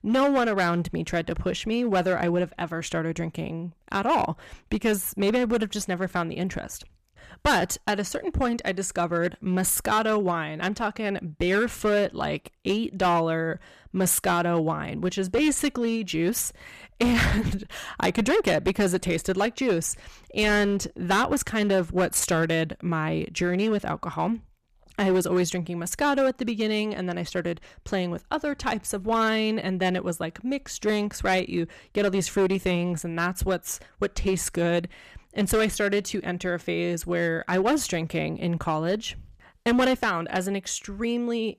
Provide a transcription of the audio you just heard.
no one around me tried to push me, whether I would have ever started drinking at all, because maybe I would have just never found the interest but at a certain point i discovered moscato wine i'm talking barefoot like $8 moscato wine which is basically juice and i could drink it because it tasted like juice and that was kind of what started my journey with alcohol i was always drinking moscato at the beginning and then i started playing with other types of wine and then it was like mixed drinks right you get all these fruity things and that's what's what tastes good and so I started to enter a phase where I was drinking in college. And what I found as an extremely